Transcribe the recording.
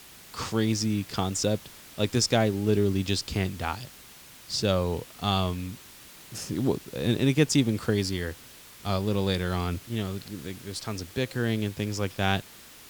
crazy concept. Like this guy literally just can't die. So um, and it gets even crazier a little later on. You know, there's tons of bickering and things like that.